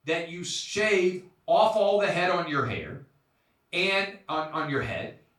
that you shave off all the head on your hair and on, on your head,